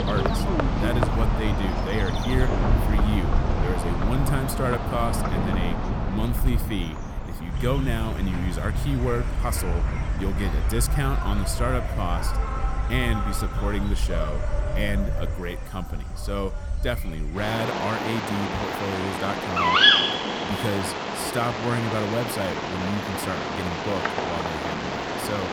artists. That is what they do. They are here for you. There is a one time startup cost and then a monthly fee. If you go now and you use our keyword hustle, you'll get a discount on the startup cost and be supporting the show and a great company. So definitely rad, R-A-D because stop worrying about a website when you can start getting booked while they handle that. So